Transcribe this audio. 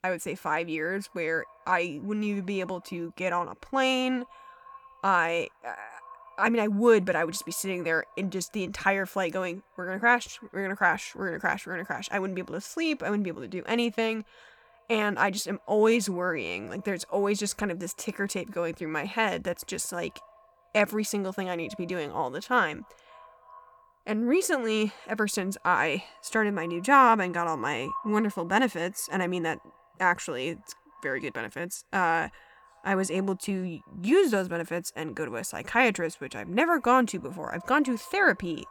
I would say five years, where I wouldn't even be able to get on a plane. I uh, i mean i would but i would just be sitting there in just the entire flight going we're gonna crash we're gonna crash we're gonna crash we're gonna crash i wouldn't be able to sleep i wouldn't be able to do anything and i just am always worrying like there's always just kind of this ticker tape going through my head that's just like every single thing i need to be doing all the time and recently ever since i started my new job and got all my wonderful benefits and i mean that actually it's very good benefits uh I was able to use those benefits and go to a psychiatrist, which I've never gone to before. I've gone to therapy